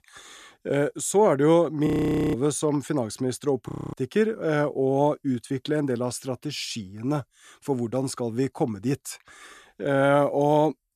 Så er det jo min oppgave som finansminister og politiker å utvikle en del av strategiene for hvordan skal vi komme dit. Og